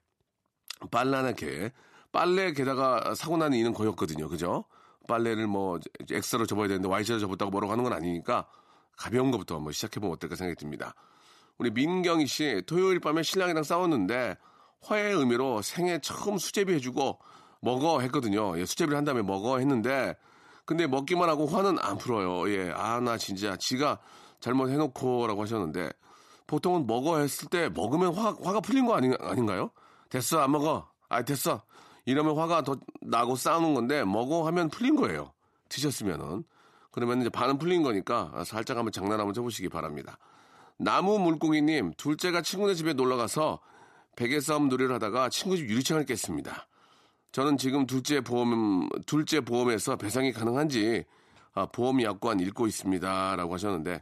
빨래 나 개. 빨래 게다가 사고나는 이는 거였거든요. 그죠? 빨래를 뭐, 엑스로 접어야 되는데, 와이자로 접었다고 뭐라고 하는 건 아니니까, 가벼운 것부터 한번 뭐 시작해보면 어떨까 생각이 듭니다. 우리 민경이 씨, 토요일 밤에 신랑이랑 싸웠는데, 화해 의미로 생애 처음 수제비 해주고, 먹어 했거든요 예, 수제비를 한 다음에 먹어 했는데 근데 먹기만 하고 화는 안 풀어요 예, 아나 진짜 지가 잘못 해놓고 라고 하셨는데 보통은 먹어 했을 때 먹으면 화, 화가 화 풀린 거 아니, 아닌가요? 됐어 안 먹어 아 됐어 이러면 화가 더 나고 싸우는 건데 먹어 하면 풀린 거예요 드셨으면은 그러면 이제 반은 풀린 거니까 살짝 한번 장난 한번 쳐보시기 바랍니다 나무물고기님 둘째가 친구네 집에 놀러가서 베개싸움 놀이를 하다가 친구 집 유리창을 깼습니다 저는 지금 둘째 보험, 둘째 보험에서 배상이 가능한지, 보험약관 읽고 있습니다. 라고 하셨는데,